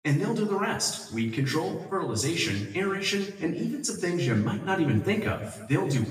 and they'll do the rest: weed control, fertilization, aeration, and even some things you might not even think of. They'll do